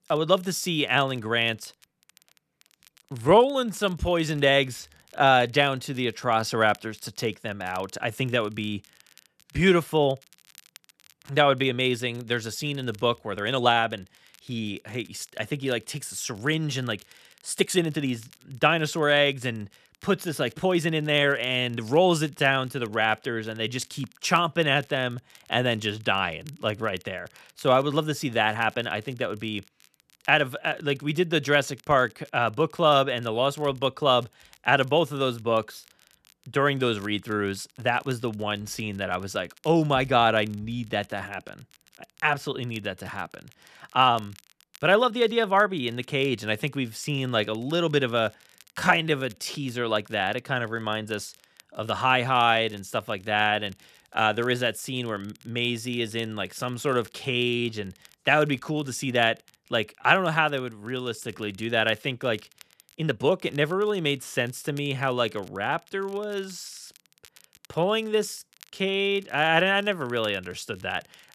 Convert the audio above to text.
I would love to see Alan Grant rolling some poisoned eggs uh, down to the Atrociraptors to take them out. I think that would be beautiful. That would be amazing. There's a scene in the book where they're in a lab and he, he I think he like takes a syringe and like sticks it into these dinosaur eggs and puts this like poison in there and rolls it down to the raptors and they just keep chomping at them and then just dying like right there so i would love to see that happen i think that would be out of like we did the jurassic park uh, book club and the lost world book club out of both of those books during those read-throughs that was the one scene that i was like oh my god i need that to happen i absolutely need that to happen um but i love the idea of arby in the cage and i think we've seen like a little bit of a kind of a teaser like that it kind of reminds us of the high hide and stuff like that and uh there is that scene where Maisie is in like some sort of cage and that would be cool to see that like i don't know how they would realistically do that i think like in the book it never really made sense to me how like a raptor was pulling this cage i i, I never really understood that